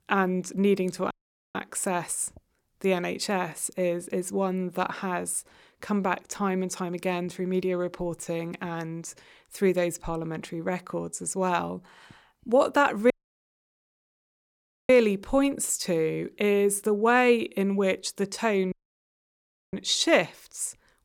and needing to access the nhs is is one that has come back time and time again through media reporting and through those parliamentary records as well what that really points to is the way in which the tone shifts,